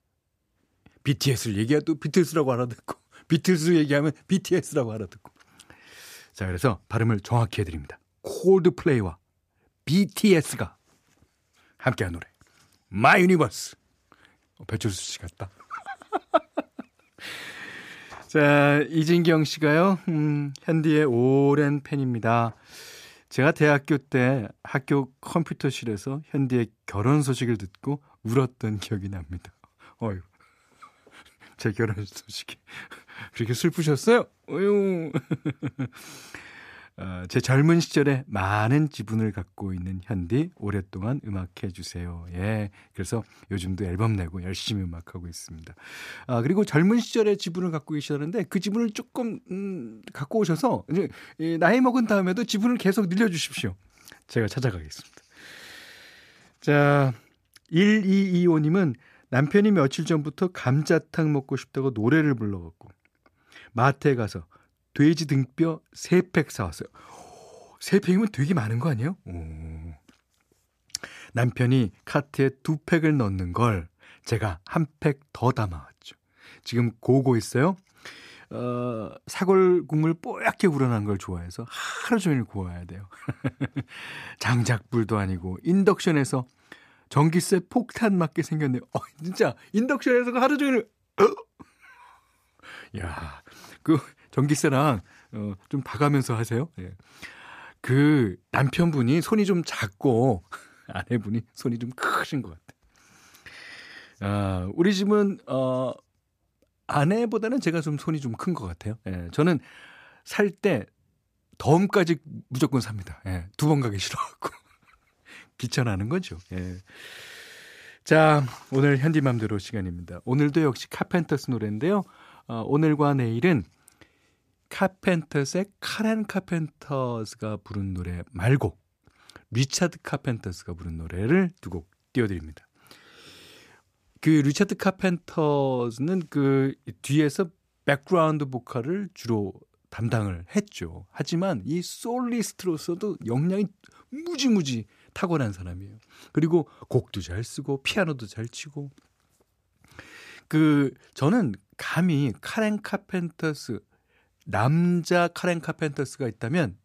BTS를 얘기하면 또비틀즈라고 알아듣고 비틀즈 얘기하면 BTS라고 알아듣고 자 그래서 발음을 정확히 해드립니다 콜드플레이와 BTS가 함께한 노래 마 유니버스 배철수씨 같다 자 이진경씨가요 음, 현디의 오랜 팬입니다 제가 대학교 때 학교 컴퓨터실에서 현디의 결혼 소식을 듣고 울었던 기억이 납니다. 어휴. 제 결혼 소식이. 그렇게 슬프셨어요? 어휴. 어, 제 젊은 시절에 많은 지분을 갖고 있는 현디 오랫동안 음악해 주세요. 예. 그래서 요즘도 앨범 내고 열심히 음악하고 있습니다. 아, 그리고 젊은 시절에 지분을 갖고 계시는데그 지분을 조금 음, 갖고 오셔서 이제 이 나이 먹은 다음에도 지분을 계속 늘려 주십시오. 제가 찾아가겠습니다. 자, 1225 님은 남편이 며칠 전부터 감자탕 먹고 싶다고 노래를 불러 갖고 마트에 가서 돼지 등뼈 세팩사 왔어요 세팩이면 되게 많은 거 아니에요 오. 남편이 카트에 두팩을 넣는 걸 제가 한팩더 담아왔죠 지금 고고 있어요 어, 사골국물 뽀얗게 우러난 걸 좋아해서 하루 종일 구워야 돼요 장작불도 아니고 인덕션에서 전기세 폭탄 맞게 생겼네요 어~ 진짜 인덕션에서 하루 종일 으그 전기세랑 어, 좀 봐가면서 하세요. 예. 그 남편분이 손이 좀 작고 아내분이 손이 좀큰신것 같아요. 아, 우리 집은 어, 아내보다는 제가 좀 손이 좀큰것 같아요. 예. 저는 살때 덤까지 무조건 삽니다. 예. 두번 가기 싫어하고 귀찮아하는 거죠. 예. 자, 오늘 현디맘대로 시간입니다. 오늘도 역시 카펜터스 노래인데요. 어, 오늘과 내일은 카펜터스의 카렌 카펜터스가 부른 노래 말고 리차드 카펜터스가 부른 노래를 두곡 띄워드립니다. 그 리차차카펜펜터스는그 뒤에서 백그라운드 보컬을 주로 담당을 했죠. 하지만 이 솔리스트로서도 역량이 무지무지 r p e 사람이에요. 그리고 곡도 잘 쓰고 피아노도 잘 치고 그 저는 감카 카렌 카펜터스 남자 카렌 카펜터스가 있다면